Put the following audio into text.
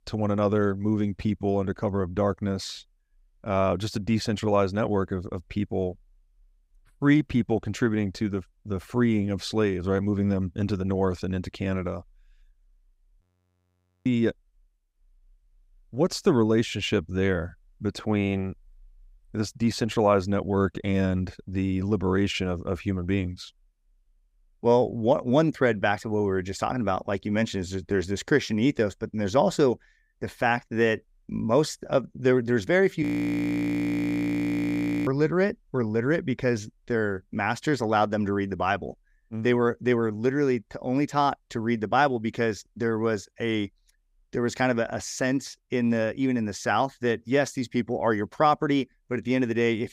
to one another, moving people under cover of darkness. Uh, just a decentralized network of, of people, free people contributing to the the freeing of slaves, right? Moving them into the North and into Canada. the what's the relationship there between? This decentralized network and the liberation of, of human beings. Well, what, one thread back to what we were just talking about, like you mentioned, is there's, there's this Christian ethos, but then there's also the fact that most of there there's very few were literate were literate because their masters allowed them to read the Bible. Mm-hmm. They were they were literally t- only taught to read the Bible because there was a there was kind of a, a sense in the even in the south that yes these people are your property but at the end of the day if